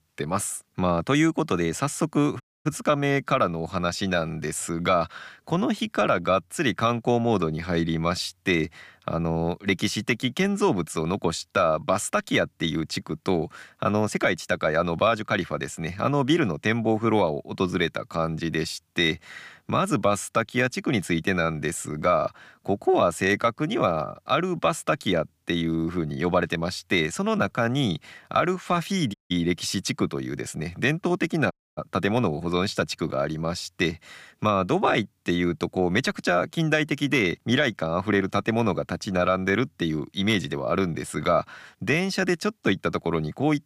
。まあということで早速2日目からのお話なんですがこの日からがっつり観光モードに入りましてあの歴史的建造物を残したバスタキアっていう地区とあの世界一高いあのバージュカリファですねあのビルの展望フロアを訪れた感じでして。まずバスタキア地区についてなんですがここは正確にはアル・バスタキアっていうふうに呼ばれてましてその中にアルファフィーディ歴史地区というですね伝統的な建物を保存した地区がありましてまあドバイっていうとこうめちゃくちゃ近代的で未来感あふれる建物が立ち並んでるっていうイメージではあるんですが電車でちょっと行ったところにこうい